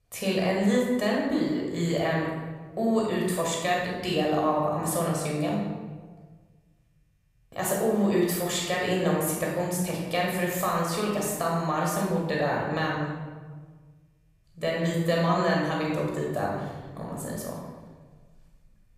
till en liten by i en outforskad del av Alltså Outforskad inom citationstecken, för det fanns ju olika stammar som bodde där. Men den vita mannen hade inte åkt dit än, om man säger så.